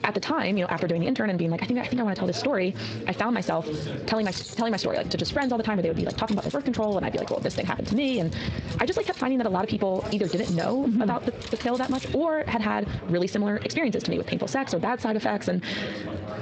at the time, you know, after doing the intern and being like, I think I think I want to tell this story. I found myself telling my telling my story like to just friends all the time, or they would be like talking about their birth control, and I'd be like, "Well, this thing happened to me." And I just like kept finding that a lot of people either didn't know mm-hmm. about the the pill that much, or had had really similar experiences to me with painful sex or bad side effects. And